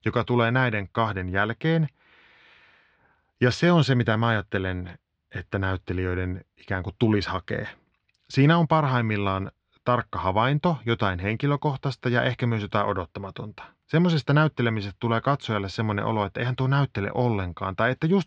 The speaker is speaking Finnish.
joka tulee näiden kahden jälkeen. Ja se on se, mitä mä ajattelen, että näyttelijöiden ikään kuin tulisi hakea. Siinä on parhaimmillaan tarkka havainto, jotain henkilökohtaista ja ehkä myös jotain odottamatonta. Semmoisesta näyttelemisestä tulee katsojalle semmoinen olo, että eihän tuo näyttele ollenkaan tai että just